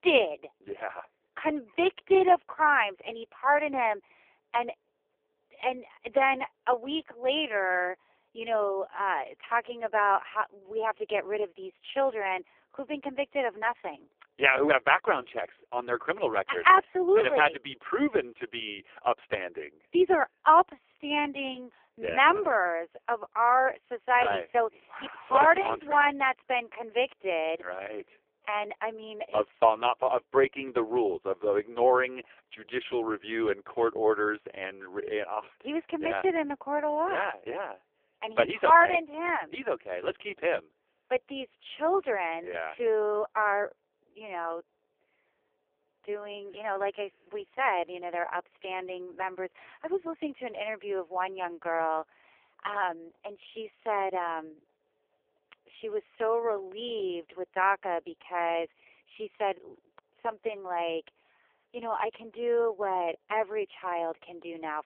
yeah convicted of crimes and he pardoned him and and then a week later you know uh, talking about how we have to get rid of these children who've been convicted of nothing yeah who have background checks on their criminal record. absolutely and have had to be proven to be upstanding these are upstanding yeah. members of our society right. so wow. he pardons one that's been convicted right and I mean, it's, of um, not of breaking the rules, of, of ignoring judicial review and court orders, and uh, he was convicted yeah. in the court a court of law. Yeah, yeah. And but he he's pardoned okay. him. He's okay. Let's keep him. But these children yeah. who are, you know, doing, you know, like I we said, you know, they're upstanding members. I was listening to an interview of one young girl, um, and she said. Um, she was so relieved with DACA because she said something like, You know, I can do what every child can do now